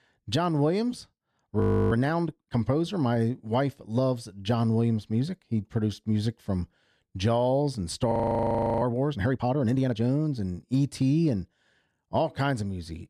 John Williams, renowned composer. My wife loves John Williams music. He produced music from Jaws and Star Wars and Harry Potter and Indiana Jones and E.T. and all kinds of music